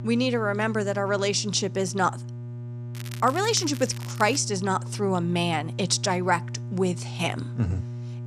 we need to remember that our relationship is not our relationship with Christ is not through a man, it's direct with him.